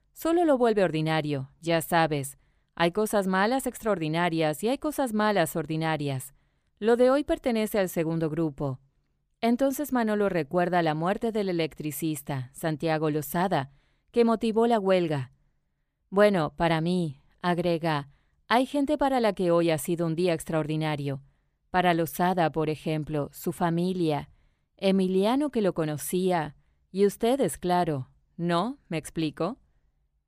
solo lo vuelve ordinario ya sabes hay cosas malas extraordinarias y hay cosas malas ordinarias lo de hoy pertenece al segundo grupo entonces manolo recuerda la muerte del electricista Santiago Lozada que motivó la huelga bueno para mí agrega hay gente para la que hoy ha sido un día extraordinario para Lozada por ejemplo su familia Emiliano que lo conocía y usted es claro no me explico